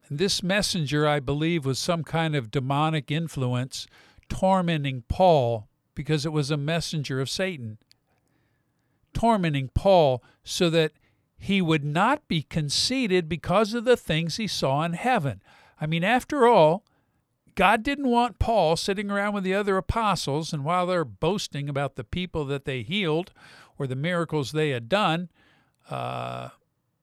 And this messenger, I believe, was some kind of demonic influence. Tormenting Paul because it was a messenger of Satan. Tormenting Paul so that he would not be conceited because of the things he saw in heaven. I mean, after all, God didn't want Paul sitting around with the other apostles and while they're boasting about the people that they healed or the miracles they had done, uh,